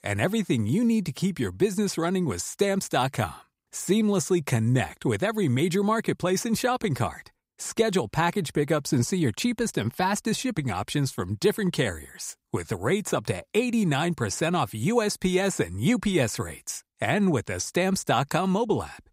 and everything you need to keep your business running with Stamps.com seamlessly connect with every major marketplace and shopping cart. Schedule package pickups and see your cheapest and fastest shipping options from different carriers. With rates up to 89% off USPS and UPS rates. And with the Stamps.com mobile app,